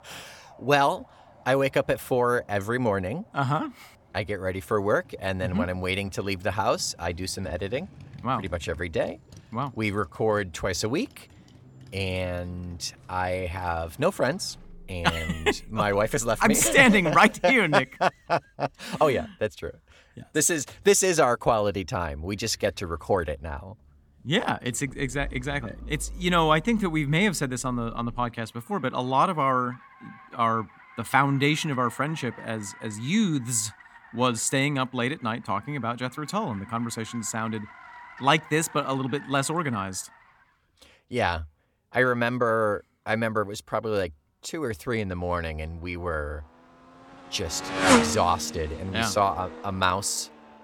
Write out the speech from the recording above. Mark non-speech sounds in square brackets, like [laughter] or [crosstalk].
Well, I wake up at four every morning. Uh huh. I get ready for work, and then mm-hmm. when I'm waiting to leave the house, I do some editing. Wow. Pretty much every day. Wow. We record twice a week. And I have no friends, and my [laughs] wife has left me. I'm standing right here, Nick. [laughs] Oh yeah, that's true. This is this is our quality time. We just get to record it now. Yeah, it's exactly. It's you know, I think that we may have said this on the on the podcast before, but a lot of our our the foundation of our friendship as as youths was staying up late at night talking about Jethro Tull, and the conversation sounded like this, but a little bit less organized. Yeah. I remember I remember it was probably like two or three in the morning and we were just exhausted and we yeah. saw a, a mouse